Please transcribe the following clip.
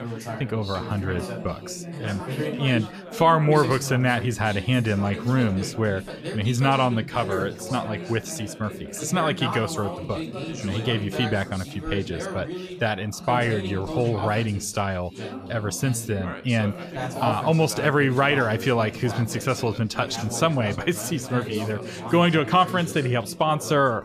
think over a hundred books and and far more books than that he's had a hand in like rooms where you know he's not on the cover it's not like with cease murphy because it's not like he ghost wrote the book you know he gave you feedback on a few pages but that inspired your whole writing style ever since then and uh, almost every writer i feel like who's been successful has been touched in some way by cease murphy either going to a conference that he helped sponsor or